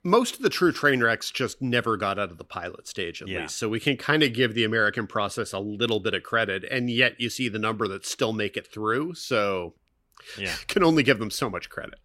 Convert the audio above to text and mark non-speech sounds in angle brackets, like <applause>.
Most of the true train wrecks just never got out of the pilot stage at yeah. least. So we can kind of give the American process a little bit of credit. And yet you see the number that still make it through. So yeah, <laughs> can only give them so much credit.